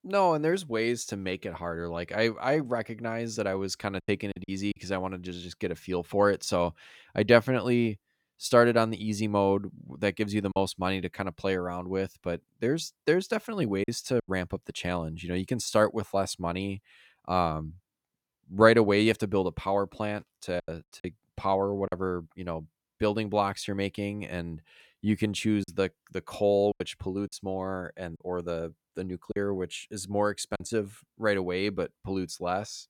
No, and there's ways to make it harder. Like I, I recognize that I was kind of taking it easy because I wanted to just get a feel for it. So, I definitely started on the easy mode that gives you the most money to kind of play around with. But there's, there's definitely ways to ramp up the challenge. You know, you can start with less money. Um, right away, you have to build a power plant to to power whatever you know building blocks you're making and you can choose the the coal which pollutes more and or the the nuclear which is more expensive right away but pollutes less